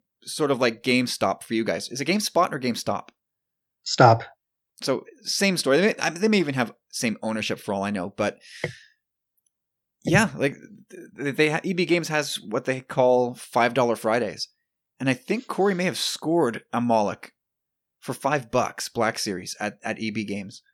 sort of like GameStop for you guys. Is it GameSpot or GameStop? Stop. So same story. They may, I mean, they may even have same ownership, for all I know. But yeah, like they, they EB Games has what they call Five Dollar Fridays. And I think Corey may have scored a Moloch for five bucks, Black Series at, at EB Games,